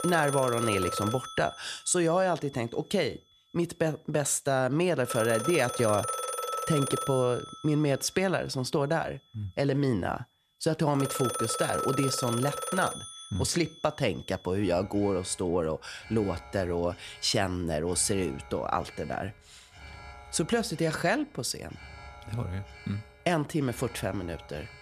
Närvaron är liksom borta. Så jag har ju alltid tänkt, okej, okay, mitt bästa medel för det är det att jag tänker på min medspelare som står där, mm. eller mina. Så att jag har mitt fokus där och det är en sån lättnad. och mm. slippa tänka på hur jag går och står och låter och känner och ser ut och allt det där. Så plötsligt är jag själv på scen. Det, var det. Mm. En timme, 45 minuter.